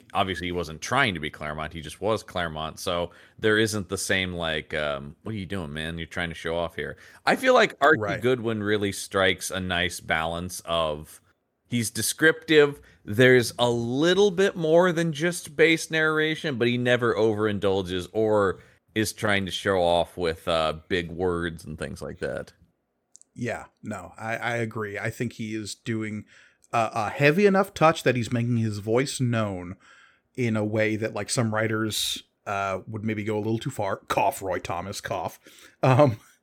obviously he wasn't trying to be Claremont, he just was Claremont. So there isn't the same like um, what are you doing, man? You're trying to show off here. I feel like Art right. Goodwin really strikes a nice balance of he's descriptive, there's a little bit more than just base narration, but he never overindulges or is trying to show off with uh big words and things like that yeah no i, I agree i think he is doing uh, a heavy enough touch that he's making his voice known in a way that like some writers uh would maybe go a little too far cough roy thomas cough um